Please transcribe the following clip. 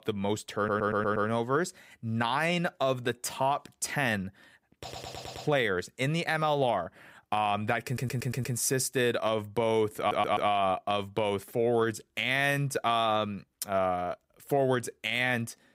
the most turnovers. Nine of the top 10 players in the MLR um, that consisted of both uh, of both forwards and um, uh, forwards and